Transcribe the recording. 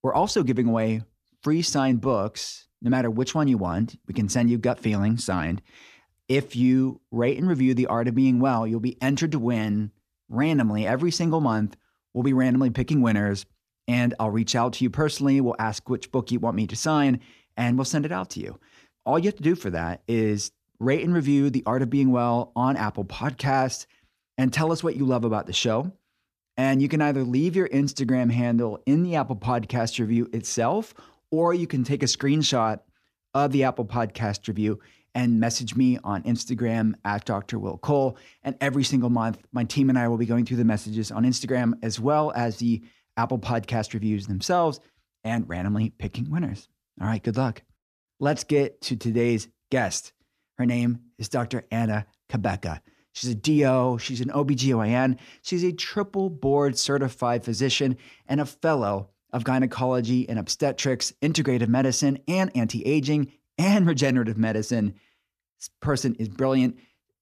we're also giving away free signed books, no matter which one you want. We can send you gut feelings signed. If you rate and review The Art of Being Well, you'll be entered to win randomly. Every single month, we'll be randomly picking winners, and I'll reach out to you personally. We'll ask which book you want me to sign, and we'll send it out to you. All you have to do for that is rate and review The Art of Being Well on Apple Podcasts and tell us what you love about the show. And you can either leave your Instagram handle in the Apple Podcast review itself, or you can take a screenshot of the Apple Podcast review and message me on Instagram at Dr. Will Cole. And every single month, my team and I will be going through the messages on Instagram as well as the Apple Podcast reviews themselves and randomly picking winners. All right, good luck. Let's get to today's guest. Her name is Dr. Anna Kabeka she's a do, she's an ob-gyn, she's a triple board certified physician and a fellow of gynecology and obstetrics, integrative medicine and anti-aging and regenerative medicine. this person is brilliant.